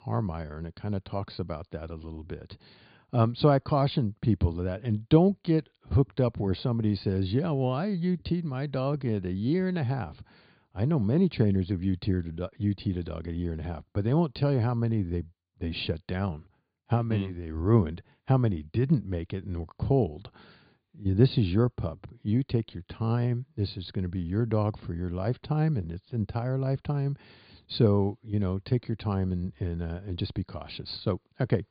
and it kind of talks about that a little bit um, so i caution people to that and don't get hooked up where somebody says yeah well i you teed my dog in a year and a half I know many trainers have UT'd a dog, a, dog a year and a half, but they won't tell you how many they, they shut down, how many mm-hmm. they ruined, how many didn't make it and were cold. You, this is your pup. You take your time. This is going to be your dog for your lifetime and its entire lifetime. So, you know, take your time and, and, uh, and just be cautious. So, okay,